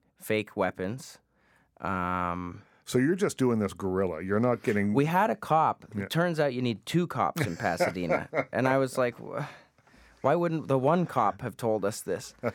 fake weapons. Um, so you're just doing this guerrilla. You're not getting. We had a cop. Yeah. It turns out you need two cops in Pasadena, and I was like. Whoa. Why wouldn't the one cop have told us this?